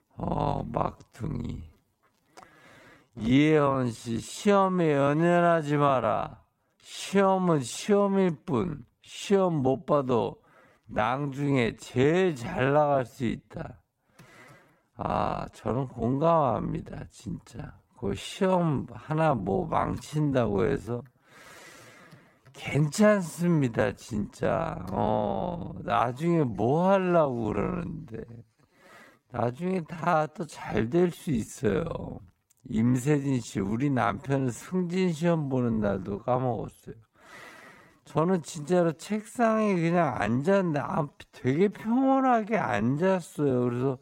어 막둥이 이혜원 씨 시험에 연연하지 마라. 시험은 시험일뿐 시험 못 봐도 낭중에 제일 잘 나갈 수 있다. 아 저는 공감합니다 진짜. 그 시험 하나 뭐 망친다고 해서 괜찮습니다 진짜. 어 나중에 뭐하려고 그러는데 나중에 다또잘될수 있어요. 임세진 씨 우리 남편은 승진 시험 보는 날도 까먹었어요. 저는 진짜로 책상에 그냥 앉았는데 아, 되게 평온하게 앉았어요. 그래서